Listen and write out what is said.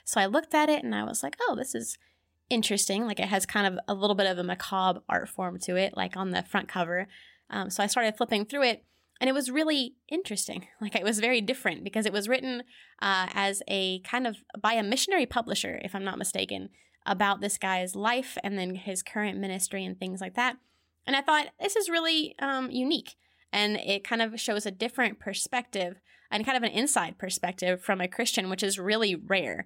so i looked at it and i was like oh this is interesting like it has kind of a little bit of a macabre art form to it like on the front cover um, so i started flipping through it and it was really interesting like it was very different because it was written uh, as a kind of by a missionary publisher if i'm not mistaken about this guy's life and then his current ministry and things like that and i thought this is really um, unique and it kind of shows a different perspective and kind of an inside perspective from a christian which is really rare